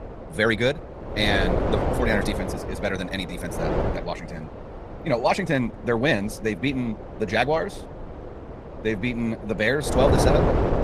very good and the 49ers defense is is better than any defense that, that Washington you know Washington their wins they've beaten the Jaguars they've beaten the Bears 12 to 7